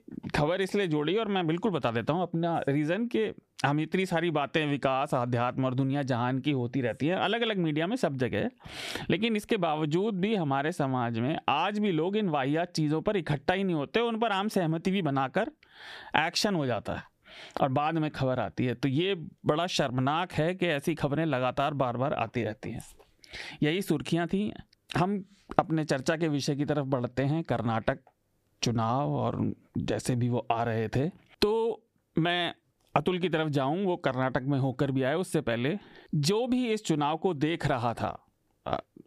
खबर इसलिए जोड़ी और मैं बिल्कुल बता देता हूँ अपना रीज़न के हम इतनी सारी बातें विकास अध्यात्म और दुनिया जहान की होती रहती हैं अलग अलग मीडिया में सब जगह लेकिन इसके बावजूद भी हमारे समाज में आज भी लोग इन वाहियात चीज़ों पर इकट्ठा ही नहीं होते उन पर आम सहमति भी बनाकर एक्शन हो जाता है और बाद में ख़बर आती है तो ये बड़ा शर्मनाक है कि ऐसी खबरें लगातार बार बार आती रहती हैं यही सुर्खियाँ थी हम अपने चर्चा के विषय की तरफ बढ़ते हैं कर्नाटक चुनाव और जैसे भी वो आ रहे थे तो मैं अतुल की तरफ जाऊं वो कर्नाटक में होकर भी आए उससे पहले जो भी इस चुनाव को देख रहा था